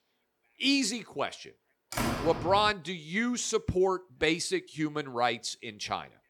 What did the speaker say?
Easy question. LeBron, do you support basic human rights in China?